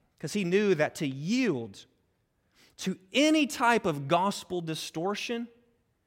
Because he knew that to yield to any type of gospel distortion